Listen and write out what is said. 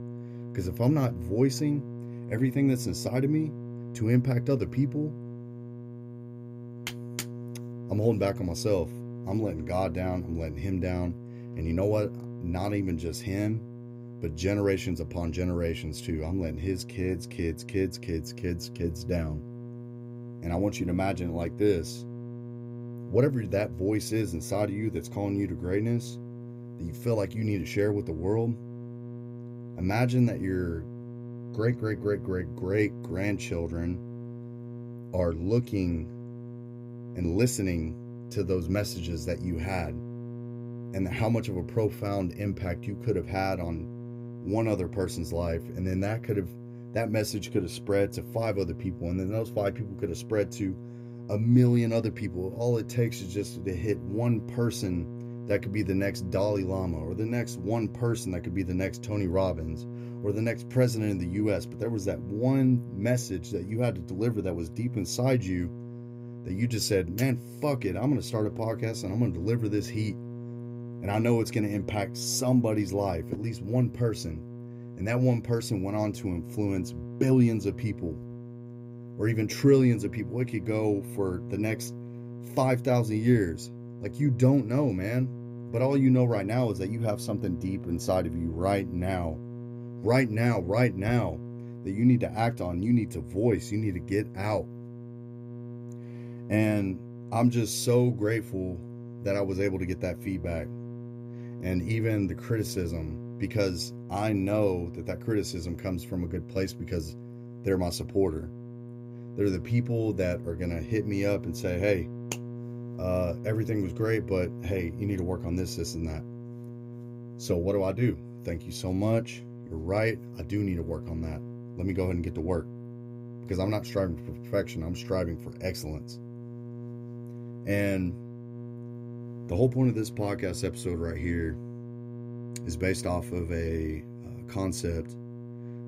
Because if I'm not voicing everything that's inside of me to impact other people, I'm holding back on myself. I'm letting God down. I'm letting Him down. And you know what? Not even just Him, but generations upon generations too. I'm letting His kids, kids, kids, kids, kids, kids down. And I want you to imagine it like this whatever that voice is inside of you that's calling you to greatness, that you feel like you need to share with the world imagine that your great great great great great grandchildren are looking and listening to those messages that you had and how much of a profound impact you could have had on one other person's life and then that could have that message could have spread to five other people and then those five people could have spread to a million other people all it takes is just to hit one person that could be the next Dalai Lama or the next one person that could be the next Tony Robbins or the next president in the US. But there was that one message that you had to deliver that was deep inside you that you just said, Man, fuck it. I'm going to start a podcast and I'm going to deliver this heat. And I know it's going to impact somebody's life, at least one person. And that one person went on to influence billions of people or even trillions of people. It could go for the next 5,000 years. Like you don't know, man. But all you know right now is that you have something deep inside of you right now, right now, right now that you need to act on. You need to voice, you need to get out. And I'm just so grateful that I was able to get that feedback and even the criticism because I know that that criticism comes from a good place because they're my supporter. They're the people that are going to hit me up and say, hey, uh, everything was great, but hey, you need to work on this, this, and that. So what do I do? Thank you so much. You're right. I do need to work on that. Let me go ahead and get to work because I'm not striving for perfection. I'm striving for excellence. And the whole point of this podcast episode right here is based off of a uh, concept